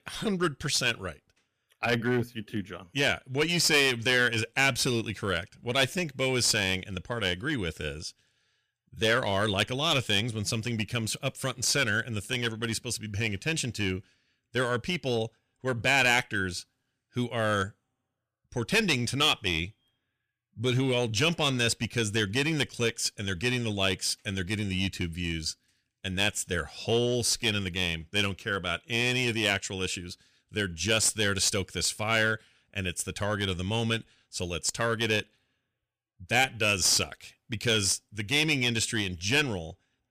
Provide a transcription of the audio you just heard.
100% right i agree with you too john yeah what you say there is absolutely correct what i think bo is saying and the part i agree with is there are, like a lot of things, when something becomes up front and center and the thing everybody's supposed to be paying attention to, there are people who are bad actors who are portending to not be, but who will jump on this because they're getting the clicks and they're getting the likes and they're getting the YouTube views. And that's their whole skin in the game. They don't care about any of the actual issues, they're just there to stoke this fire. And it's the target of the moment. So let's target it that does suck because the gaming industry in general